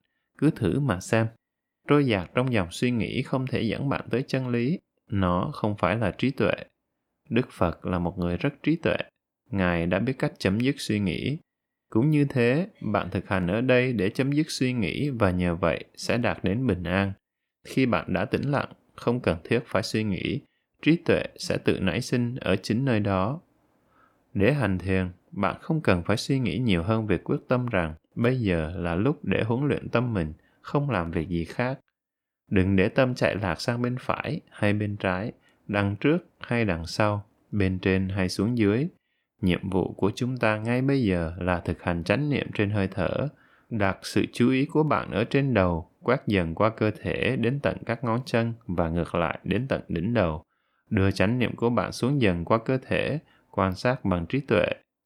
cứ thử mà xem. Trôi dạt trong dòng suy nghĩ không thể dẫn bạn tới chân lý, nó không phải là trí tuệ. Đức Phật là một người rất trí tuệ, ngài đã biết cách chấm dứt suy nghĩ. Cũng như thế, bạn thực hành ở đây để chấm dứt suy nghĩ và nhờ vậy sẽ đạt đến bình an. Khi bạn đã tĩnh lặng, không cần thiết phải suy nghĩ trí tuệ sẽ tự nảy sinh ở chính nơi đó để hành thiền bạn không cần phải suy nghĩ nhiều hơn về quyết tâm rằng bây giờ là lúc để huấn luyện tâm mình không làm việc gì khác đừng để tâm chạy lạc sang bên phải hay bên trái đằng trước hay đằng sau bên trên hay xuống dưới nhiệm vụ của chúng ta ngay bây giờ là thực hành chánh niệm trên hơi thở đặt sự chú ý của bạn ở trên đầu quét dần qua cơ thể đến tận các ngón chân và ngược lại đến tận đỉnh đầu đưa chánh niệm của bạn xuống dần qua cơ thể, quan sát bằng trí tuệ.